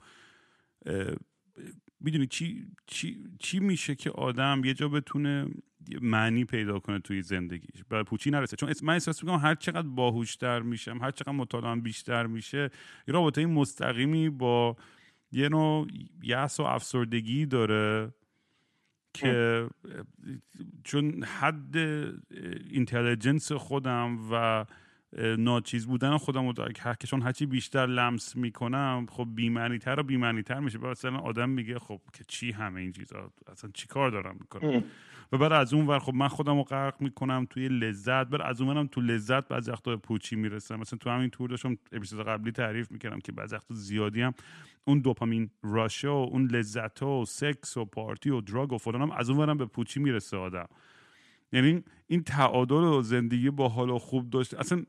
میدونی چی،, چی،, چی،, میشه که آدم یه جا بتونه یه معنی پیدا کنه توی زندگیش به پوچی نرسه چون اس، من احساس میکنم هر چقدر باهوشتر میشم هر چقدر مطالعم بیشتر میشه یه مستقیمی با یه نوع یعص و افسردگی داره با. که چون حد اینتلیجنس خودم و ناچیز بودن خودم اگه که کشون هرچی بیشتر لمس میکنم خب بیماری تر و بیمعنی تر میشه بعد اصلا آدم میگه خب که چی همه این چیزا اصلا چی کار دارم میکنم اه. و بعد از اون خب من خودم رو میکنم توی لذت بر از اون تو لذت بعد از رو پوچی میرسم مثلا تو همین طور داشتم هم اپیزود قبلی تعریف میکنم که بعد زیادی هم اون دوپامین راشه و اون لذت ها و سکس و پارتی و دراگ و از اون به پوچی میرسه آدم یعنی این تعادل و زندگی با حال خوب داشته اصلا